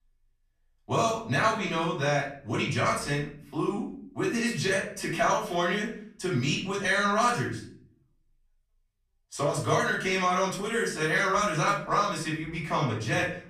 Well, now we know that Woody Johnson flew with his jet to California to meet with Aaron Rodgers. Sauce Gardner came out on Twitter and said, "Aaron Rodgers, I promise, if you become a Jet,